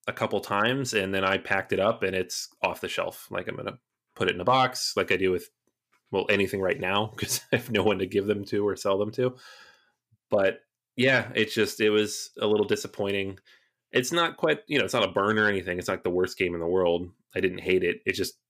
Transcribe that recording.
a couple times and then i packed it up and it's off the shelf like i'm gonna put it in a box like i do with well anything right now because i have no one to give them to or sell them to but yeah it's just it was a little disappointing it's not quite you know it's not a burn or anything it's not like the worst game in the world I didn't hate it. It just